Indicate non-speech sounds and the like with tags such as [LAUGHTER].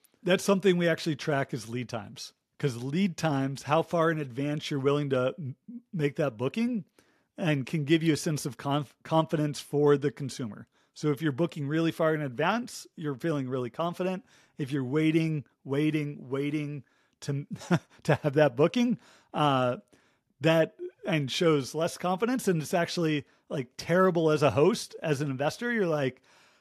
That's something we actually track is lead times. Because lead times, how far in advance you're willing to make that booking, and can give you a sense of conf- confidence for the consumer. So if you're booking really far in advance, you're feeling really confident. If you're waiting, waiting, waiting to [LAUGHS] to have that booking, uh, that and shows less confidence, and it's actually like terrible as a host, as an investor. You're like,